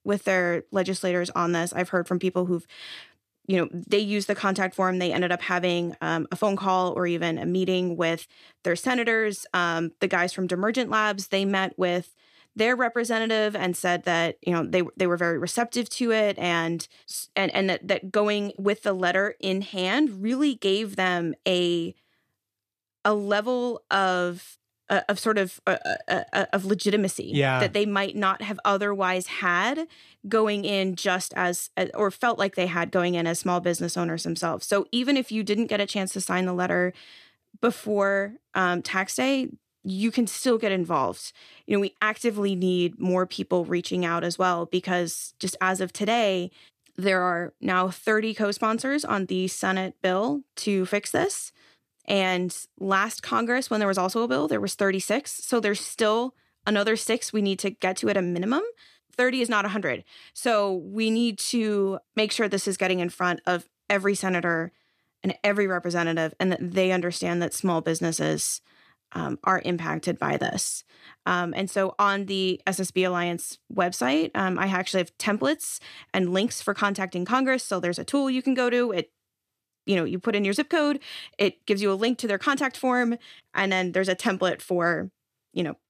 with their legislators on this i've heard from people who've you know they use the contact form they ended up having um, a phone call or even a meeting with their senators um, the guys from demergent labs they met with their representative and said that you know they they were very receptive to it and and and that, that going with the letter in hand really gave them a a level of uh, of sort of uh, uh, of legitimacy yeah. that they might not have otherwise had going in just as or felt like they had going in as small business owners themselves. So even if you didn't get a chance to sign the letter before um, tax day. You can still get involved. You know, we actively need more people reaching out as well because just as of today, there are now 30 co sponsors on the Senate bill to fix this. And last Congress, when there was also a bill, there was 36. So there's still another six we need to get to at a minimum. 30 is not 100. So we need to make sure this is getting in front of every senator and every representative and that they understand that small businesses. Um, are impacted by this um, and so on the ssb alliance website um, i actually have templates and links for contacting congress so there's a tool you can go to it you know you put in your zip code it gives you a link to their contact form and then there's a template for you know